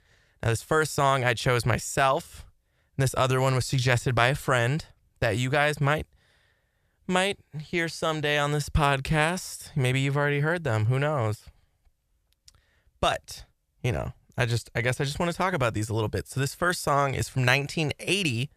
now this first song i chose myself and this other one was suggested by a friend that you guys might might hear someday on this podcast maybe you've already heard them who knows but you know i just i guess i just want to talk about these a little bit so this first song is from 1980